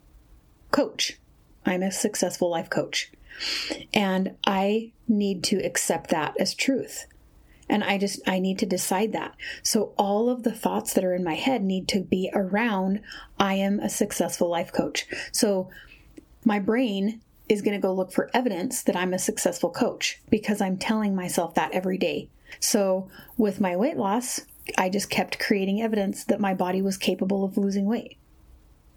coach, I'm a successful life coach and i need to accept that as truth and i just i need to decide that so all of the thoughts that are in my head need to be around i am a successful life coach so my brain is going to go look for evidence that i'm a successful coach because i'm telling myself that every day so with my weight loss i just kept creating evidence that my body was capable of losing weight